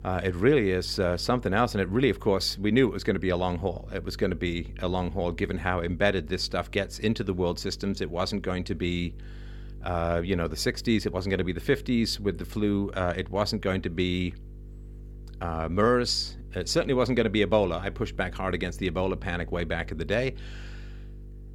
um, uh, really is uh, something else. And it really, of course, we knew it was going to be a long haul. It was going to be a long haul, given how embedded this stuff gets into the world systems. It wasn't going to be, uh, you know, the '60s. It wasn't going to be the '50s with the flu. Uh, it wasn't going to be uh, MERS. It certainly wasn't going to be Ebola. I pushed back hard against the Ebola panic way back in the day.